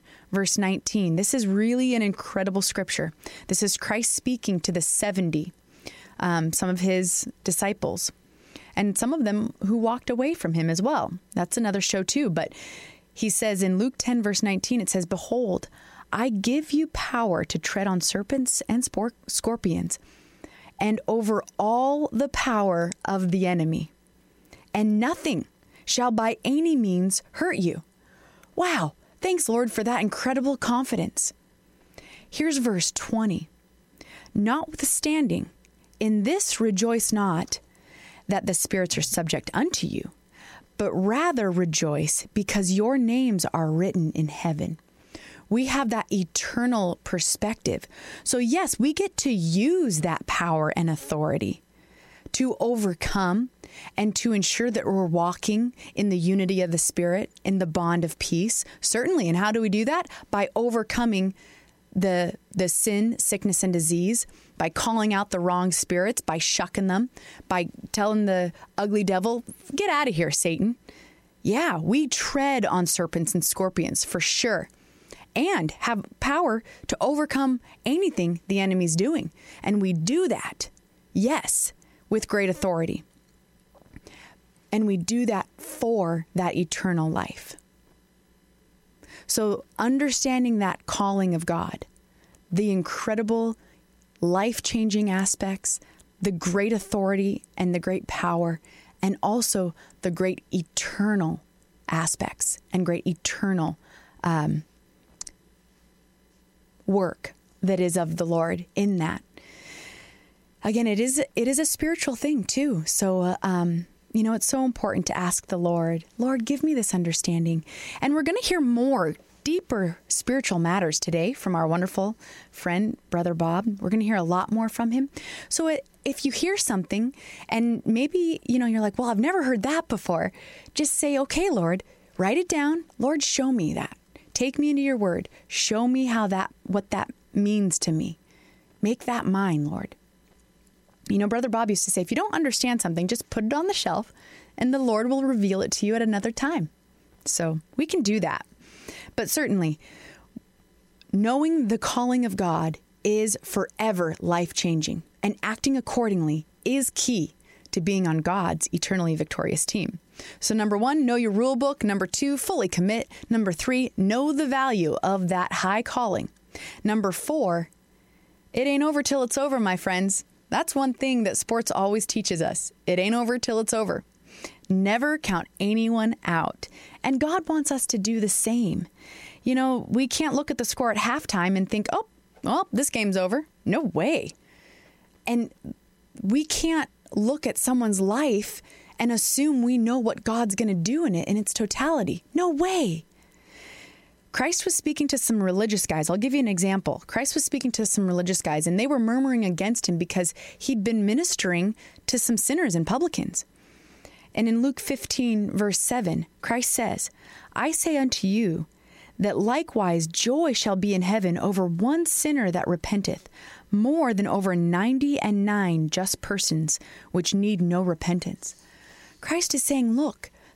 Verse 19. This is really an incredible scripture. This is Christ speaking to the 70, um, some of his disciples, and some of them who walked away from him as well. That's another show, too. But he says in Luke 10, verse 19, it says, Behold, I give you power to tread on serpents and scorpions and over all the power of the enemy, and nothing shall by any means hurt you. Wow. Thanks, Lord, for that incredible confidence. Here's verse 20. Notwithstanding, in this rejoice not that the spirits are subject unto you, but rather rejoice because your names are written in heaven. We have that eternal perspective. So, yes, we get to use that power and authority to overcome. And to ensure that we're walking in the unity of the spirit, in the bond of peace. Certainly. And how do we do that? By overcoming the, the sin, sickness, and disease, by calling out the wrong spirits, by shucking them, by telling the ugly devil, get out of here, Satan. Yeah, we tread on serpents and scorpions for sure, and have power to overcome anything the enemy's doing. And we do that, yes, with great authority. And we do that for that eternal life. So, understanding that calling of God, the incredible life changing aspects, the great authority and the great power, and also the great eternal aspects and great eternal um, work that is of the Lord in that. Again, it is, it is a spiritual thing, too. So, uh, um, you know it's so important to ask the Lord. Lord, give me this understanding. And we're going to hear more deeper spiritual matters today from our wonderful friend, brother Bob. We're going to hear a lot more from him. So it, if you hear something and maybe you know you're like, well, I've never heard that before. Just say, "Okay, Lord. Write it down. Lord, show me that. Take me into your word. Show me how that what that means to me. Make that mine, Lord." You know, Brother Bob used to say, if you don't understand something, just put it on the shelf and the Lord will reveal it to you at another time. So we can do that. But certainly, knowing the calling of God is forever life changing and acting accordingly is key to being on God's eternally victorious team. So, number one, know your rule book. Number two, fully commit. Number three, know the value of that high calling. Number four, it ain't over till it's over, my friends. That's one thing that sports always teaches us. It ain't over till it's over. Never count anyone out. And God wants us to do the same. You know, we can't look at the score at halftime and think, oh, well, oh, this game's over. No way. And we can't look at someone's life and assume we know what God's going to do in it in its totality. No way. Christ was speaking to some religious guys. I'll give you an example. Christ was speaking to some religious guys, and they were murmuring against him because he'd been ministering to some sinners and publicans. And in Luke 15, verse 7, Christ says, I say unto you that likewise joy shall be in heaven over one sinner that repenteth, more than over ninety and nine just persons which need no repentance. Christ is saying, Look,